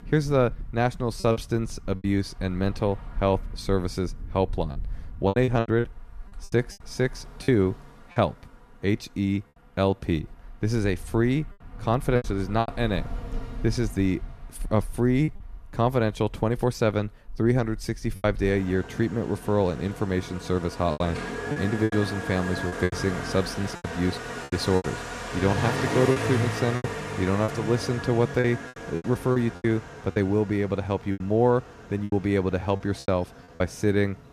Here's the National Substance Abuse and Mental Health Services Helpline. 1 800 662 HELP, H E L P. This is a free confidential, this is not N A. This is the a free confidential 24 7 365 day a year treatment referral and information service hotline for individuals and families who are facing substance abuse disorders. You don't have to go to a treatment center. You don't have to listen to what they refer you to, but they will be able to help you more than you will be able to help yourself by sitting